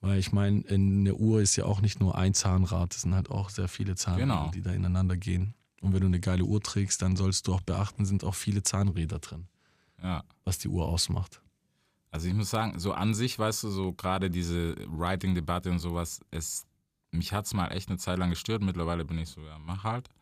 Weil ich meine, eine Uhr ist ja auch nicht nur ein Zahnrad, es sind halt auch sehr viele Zahnräder, genau. die da ineinander gehen. Und wenn du eine geile Uhr trägst, dann sollst du auch beachten, sind auch viele Zahnräder drin, ja. was die Uhr ausmacht. Also, ich muss sagen, so an sich weißt du, so gerade diese Writing-Debatte und sowas, es, mich hat es mal echt eine Zeit lang gestört. Mittlerweile bin ich so, ja, mach halt. Mhm.